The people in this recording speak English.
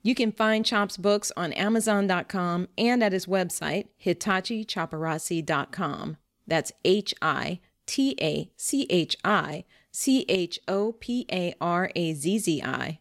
You can find Chop's books on Amazon.com and at his website, HitachiChaparazzi.com. That's h i t a c h i c h o p a r a z z i